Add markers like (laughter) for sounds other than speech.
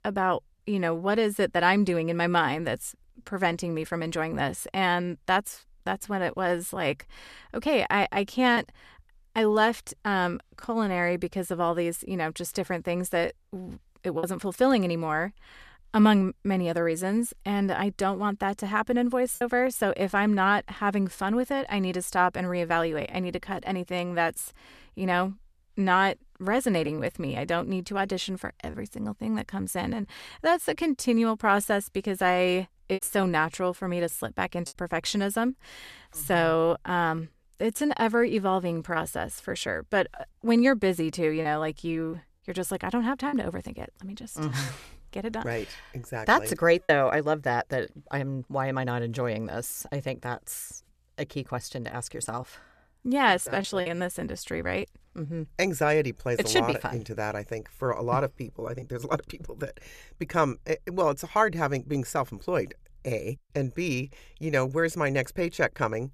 about you know what is it that i'm doing in my mind that's preventing me from enjoying this and that's that's when it was like okay i, I can't i left um, culinary because of all these you know just different things that it wasn't fulfilling anymore among many other reasons and I don't want that to happen in voiceover so if I'm not having fun with it I need to stop and reevaluate I need to cut anything that's you know not resonating with me I don't need to audition for every single thing that comes in and that's a continual process because I it's so natural for me to slip back into perfectionism mm-hmm. so um, it's an ever evolving process for sure but when you're busy too you know like you you're just like I don't have time to overthink it let me just. Mm-hmm get it done. Right. Exactly. That's great though. I love that that I'm why am I not enjoying this? I think that's a key question to ask yourself. Yeah, exactly. especially in this industry, right? Mm-hmm. Anxiety plays it a should lot be fun. into that, I think. For a lot of people, (laughs) I think there's a lot of people that become well, it's hard having being self-employed. A and B, you know, where is my next paycheck coming